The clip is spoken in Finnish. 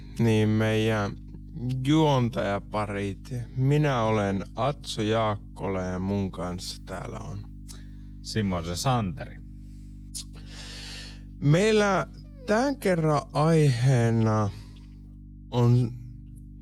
niin meidän juontajaparit. Minä olen Atso Jaakkola ja mun kanssa täällä on Simo se Meillä tämän kerran aiheena on